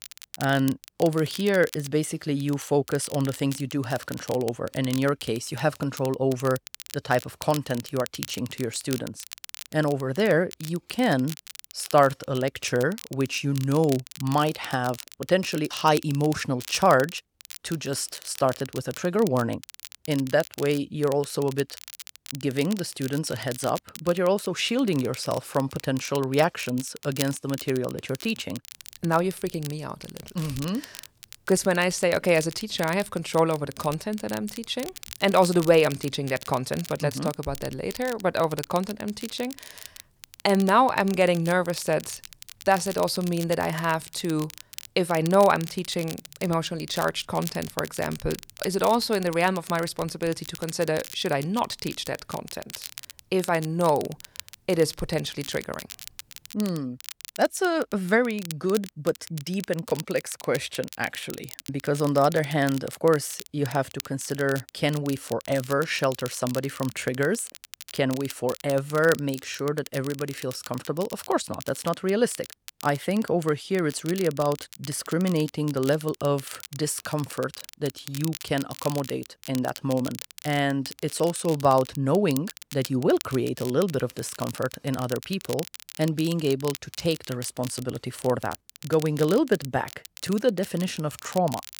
And over here is basically you focus on the things you do have control over. And in your case, you have control over the type of content you are teaching to your students. And over there, you can. Start a lecture which you know might have potentially high emotional charge to just start it with a trigger warning. In that way, you're also a bit giving the students a heads up, but you're also shielding yourself from potential reactions against the material that you're teaching. Now you're freaking me out a little. Because mm-hmm. when I say, okay, as a teacher, I have control over the content that I'm teaching and also the way I'm teaching that content, but let's mm-hmm. talk about that later, but over the content I'm teaching. And now I'm getting nervous that does it also mean that I have to, if I know I'm teaching emotionally charged content, for example, is it also in the realm of my responsibility to consider should I not teach that content if I know it is potentially triggering? Hmm. That's a very good but deep and complex question, actually. Because on the other hand, of course, you have to consider can we forever shelter somebody from triggers? Can we forever make sure that everybody feels comfortable? Of course not. That's not realistic. I think over here, it's really about discriminating the level of discomfort that you can accommodate in that moment. And it's also about knowing that you will create a little bit of discomfort in other people and being able to take the responsibility for that. Going a little bit back to the definition of trauma.